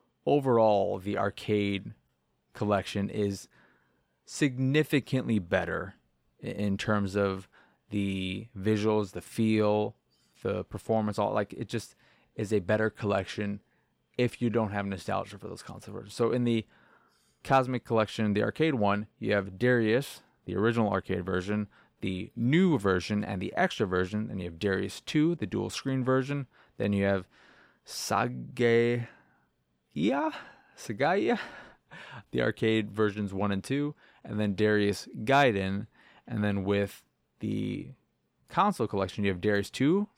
overall, the arcade collection is significantly better in terms of the visuals, the feel, the performance, all like it just. Is a better collection if you don't have nostalgia for those console versions. So, in the Cosmic Collection, the arcade one, you have Darius, the original arcade version, the new version, and the extra version. Then you have Darius 2, the dual screen version. Then you have Sagaya, the arcade versions 1 and 2. And then Darius Gaiden. And then with the console collection, you have Darius 2